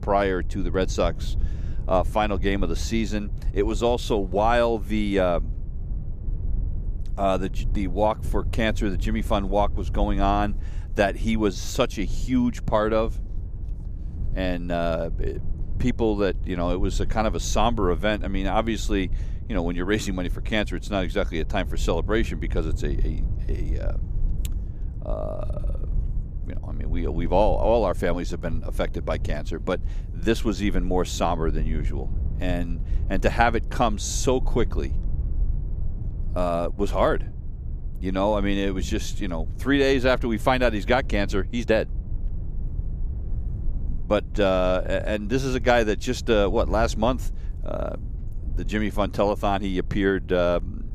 prior to the Red Sox uh, final game of the season. It was also while the uh, uh the the walk for cancer, the Jimmy Fund walk, was going on that he was such a huge part of. And uh it, people that you know, it was a kind of a somber event. I mean, obviously, you know, when you're raising money for cancer, it's not exactly a time for celebration because it's a a a. Uh, uh, you know, I mean, we we've all all our families have been affected by cancer, but this was even more somber than usual. And and to have it come so quickly uh, was hard. You know, I mean, it was just you know three days after we find out he's got cancer, he's dead. But uh, and this is a guy that just uh, what last month uh, the Jimmy Fund telethon, he appeared